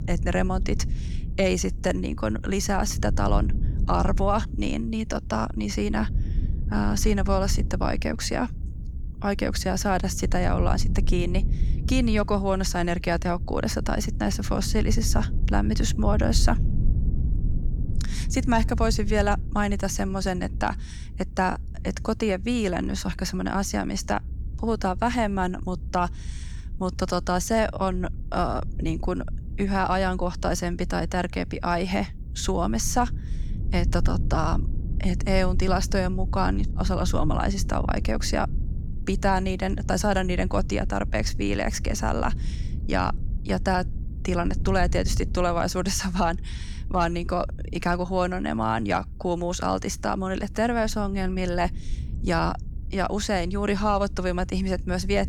ne remontit ei sitten niin kun lisää sitä talon arvoa, niin, niin, tota, niin siinä, ää, siinä voi olla sitten vaikeuksia, vaikeuksia saada sitä ja ollaan sitten kiinni. Kiinni, joko huonossa energiatehokkuudessa tai sitten näissä fossiilisissa lämmitysmuodoissa. Sitten mä ehkä voisin vielä mainita semmoisen, että, että, että kotien viilennys on ehkä semmoinen asia, mistä puhutaan vähemmän, mutta, mutta tota, se on ä, niin yhä ajankohtaisempi tai tärkeämpi aihe Suomessa, että tota, et EU-tilastojen mukaan niin osalla suomalaisista on vaikeuksia pitää niiden tai saada niiden kotia tarpeeksi viileäksi kesällä. Ja, ja tämä tilanne tulee tietysti tulevaisuudessa vaan, vaan niin kuin ikään kuin huononemaan ja kuumuus altistaa monille terveysongelmille. Ja, ja usein juuri haavoittuvimmat ihmiset myös